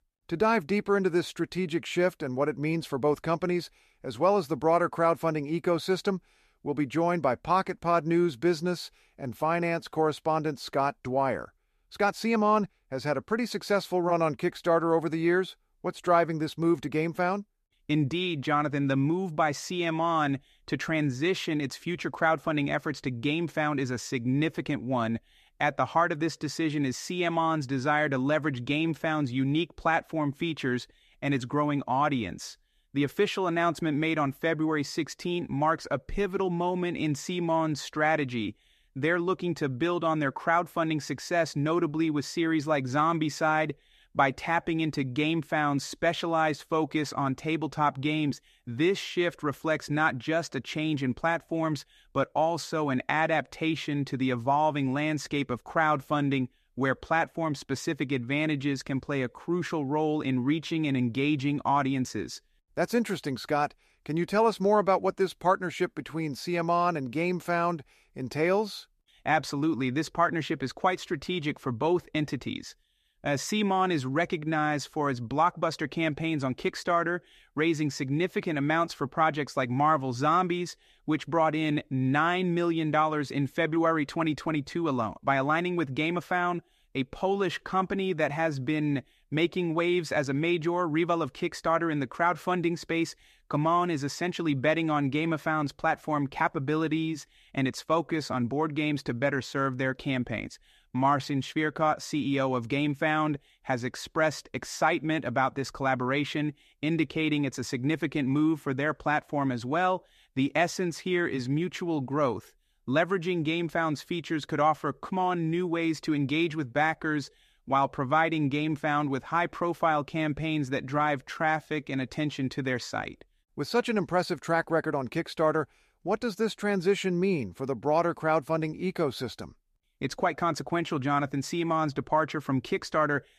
To dive deeper into this strategic shift and what it means for both companies, as well as the broader crowdfunding ecosystem, we'll be joined by PocketPod News business and finance correspondent Scott Dwyer. Scott, CMON has had a pretty successful run on Kickstarter over the years. What's driving this move to GameFound? Indeed, Jonathan, the move by Cmon to transition its future crowdfunding efforts to Gamefound is a significant one. At the heart of this decision is Cmon's desire to leverage Gamefound's unique platform features and its growing audience. The official announcement made on February 16 marks a pivotal moment in Cmon's strategy. They're looking to build on their crowdfunding success, notably with series like Zombie Side by tapping into GameFound's specialized focus on tabletop games, this shift reflects not just a change in platforms, but also an adaptation to the evolving landscape of crowdfunding, where platform specific advantages can play a crucial role in reaching and engaging audiences. That's interesting, Scott. Can you tell us more about what this partnership between CMON and GameFound entails? Absolutely. This partnership is quite strategic for both entities. Uh, Simon is recognized for his blockbuster campaigns on Kickstarter, raising significant amounts for projects like Marvel Zombies, which brought in nine million dollars in february twenty twenty two alone by aligning with Game of Found, a Polish company that has been making waves as a major rival of Kickstarter in the crowdfunding space. Kmon is essentially betting on Gamefound's platform capabilities and its focus on board games to better serve their campaigns. Marcin Siercot, CEO of Gamefound, has expressed excitement about this collaboration, indicating it's a significant move for their platform as well. The essence here is mutual growth. Leveraging Gamefound's features could offer Kmon new ways to engage with backers, while providing Gamefound with high-profile campaigns that drive traffic and attention to their site. With such an impressive track record on Kickstarter, what does this transition mean for the broader crowdfunding ecosystem? It's quite consequential, Jonathan. Cmon's departure from Kickstarter